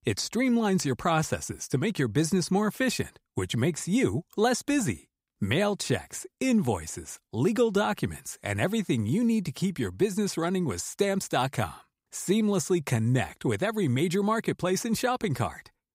It streamlines your processes to make your business more efficient, which makes you less busy. Mail checks, invoices, legal documents, and everything you need to keep your business running with stamps.com seamlessly connect with every major marketplace and shopping cart.